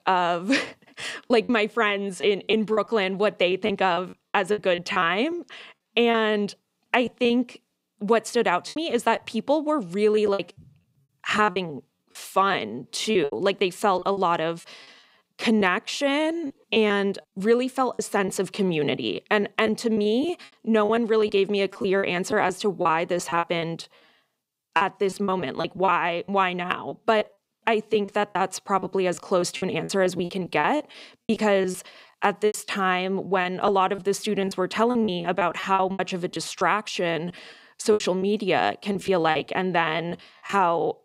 of like my friends in, in brooklyn what they think of as a good time and i think what stood out to me is that people were really like having fun too like they felt a lot of connection and really felt a sense of community and and to me no one really gave me a clear answer as to why this happened at this moment like why why now but i think that that's probably as close to an answer as we can get because at this time when a lot of the students were telling me about how much of a distraction social media can feel like and then how